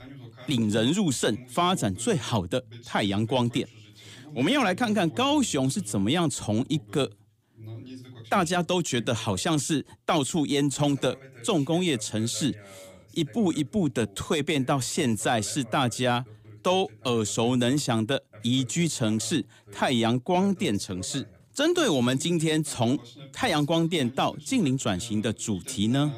引人入胜、发展最好的太阳光电。我们要来看看高雄是怎么样从一个大家都觉得好像是到处烟囱的重工业城市，一步一步的蜕变到现在是大家都耳熟能详的宜居城市、太阳光电城市。针对我们今天从太阳光电到净零转型的主题呢